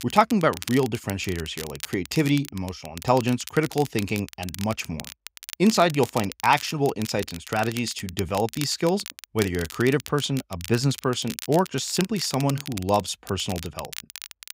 We're talking about real differentiators here, like creativity, emotional intelligence, critical thinking, and much more. Inside, you'll find actionable insights and strategies to develop these skills, whether you're a creative person, a business person, or just simply someone who loves personal development.